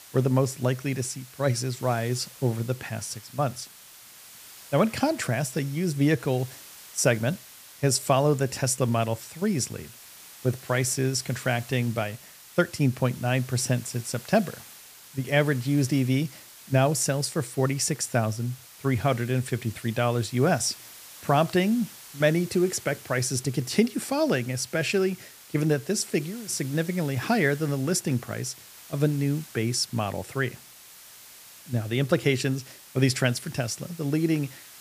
were the most likely to see prices rise over the past six months. Now, in contrast, the used vehicle segment has followed the Tesla Model 3's lead. With prices contracting by 13.9% since September. The average used EV now sells for $46,353 US, prompting many to expect prices to continue falling, especially given that this figure is significantly higher than the listing price of a new base Model 3. Now, the implications of these trends for Tesla, the leading